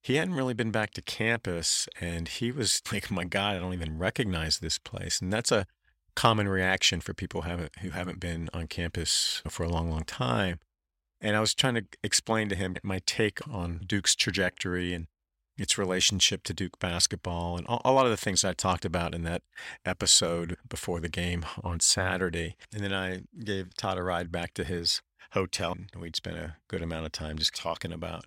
he hadn't really been back to campus, and he was like, oh "My God, I don't even recognize this place." And that's a common reaction for people who haven't, who haven't been on campus for a long, long time. And I was trying to explain to him my take on Duke's trajectory and its relationship to Duke basketball, and a lot of the things I talked about in that episode before the game on Saturday. And then I gave Todd a ride back to his hotel. And we'd spent a good amount of time just talking about